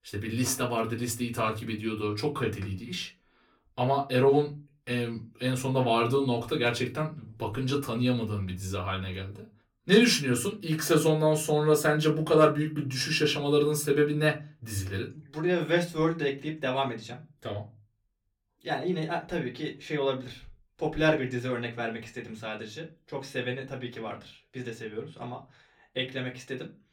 İşte bir liste vardı listeyi takip ediyordu çok kaliteliydi iş ama Arrow'un en sonunda vardığı nokta gerçekten bakınca tanıyamadığın bir dizi haline geldi. Ne düşünüyorsun İlk sezondan sonra sence bu kadar büyük bir düşüş yaşamalarının sebebi ne dizilerin? Buraya Westworld ekleyip devam edeceğim. Tamam. Yani yine tabii ki şey olabilir popüler bir dizi örnek vermek istedim sadece çok seveni tabii ki vardır biz de seviyoruz ama eklemek istedim.